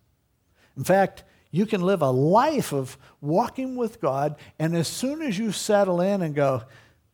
in fact you can live a life of walking with god and as soon as you settle in and go